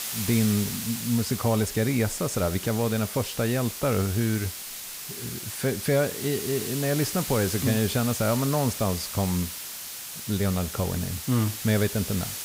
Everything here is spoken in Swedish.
din musikaliska resa, så där. vilka var dina första hjältar och hur... För, för jag, i, i, när jag lyssnar på det- så kan mm. jag ju känna så här, ja men någonstans kom Leonard Cohen in. Mm. Men jag vet inte när.